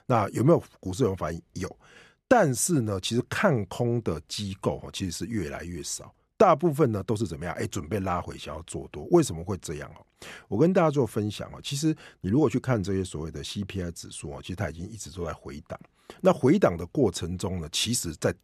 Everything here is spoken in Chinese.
那有没有股市有,有反应？有。但是呢，其实看空的机构哦，其实是越来越少，大部分呢都是怎么样？哎、欸，准备拉回，想要做多。为什么会这样哦？我跟大家做分享哦，其实你如果去看这些所谓的 CPI 指数哦，其实它已经一直都在回档。那回档的过程中呢，其实在